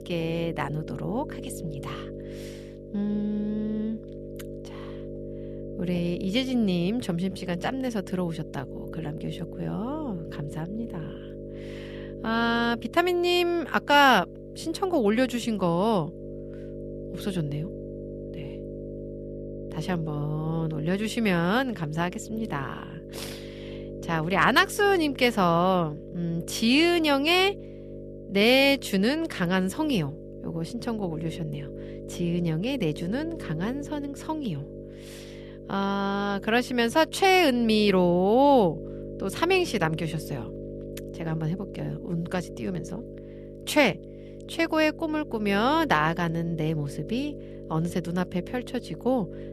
나누도록 하겠습니다. 음, 자, 우리 이재진님 점심시간 짬내서 들어오셨다고 글 남겨주셨고요. 감사합니다. 아, 비타민님, 아까 신청곡 올려주신 거 없어졌네요. 네. 다시 한번 올려주시면 감사하겠습니다. 자, 우리 안학수님께서, 음, 지은영의 내주는 강한 성이요. 요거 신청곡 올려주셨네요. 지은영의 내주는 강한 성이요. 아, 그러시면서 최은미로 또 삼행시 남겨셨어요. 주 제가 한번 해볼게요. 운까지 띄우면서 최 최고의 꿈을 꾸며 나아가는 내 모습이 어느새 눈앞에 펼쳐지고